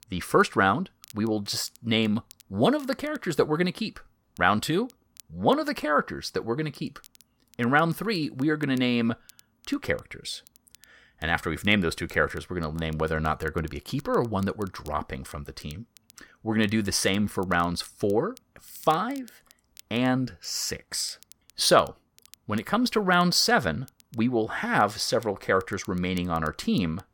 The first round, we will just name one of the characters that we're going to keep. Round two, one of the characters that we're going to keep. In round three, we are going to name two characters. And after we've named those two characters, we're going to name whether or not they're going to be a keeper or one that we're dropping from the team. We're going to do the same for rounds four, five, and six. So, when it comes to round seven, we will have several characters remaining on our team,